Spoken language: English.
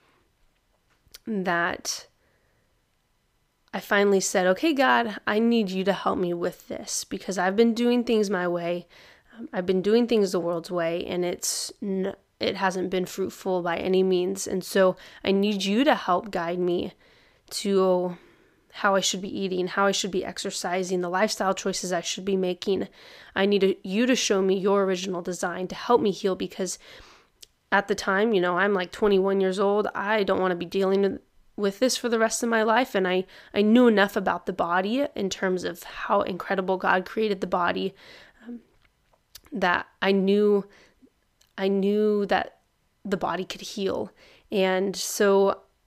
that I finally said, "Okay, God, I need you to help me with this because I've been doing things my way. I've been doing things the world's way and it's it hasn't been fruitful by any means. And so I need you to help guide me to how I should be eating, how I should be exercising, the lifestyle choices I should be making. I need a, you to show me your original design to help me heal because at the time, you know, I'm like 21 years old. I don't want to be dealing with this for the rest of my life and I I knew enough about the body in terms of how incredible God created the body um, that I knew I knew that the body could heal. And so